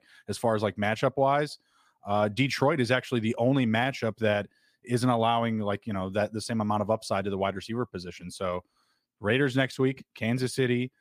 as far as like matchup wise, uh, Detroit is actually the only matchup that. Isn't allowing, like, you know, that the same amount of upside to the wide receiver position. So, Raiders next week, Kansas City,